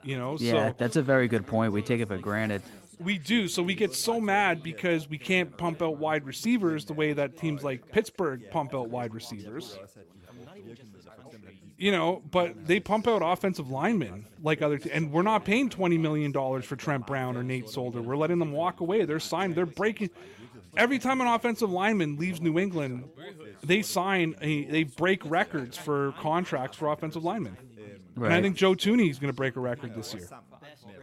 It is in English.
You know so yeah that's a very good point we take it for granted we do so we get so mad because we can't pump out wide receivers the way that teams like Pittsburgh pump out wide receivers you know but they pump out offensive linemen like other te- and we're not paying 20 million dollars for Trent Brown or Nate solder we're letting them walk away they're signed they're breaking every time an offensive lineman leaves New England they sign a, they break records for contracts for offensive linemen Right. And I think Joe Tooney is going to break a record this year.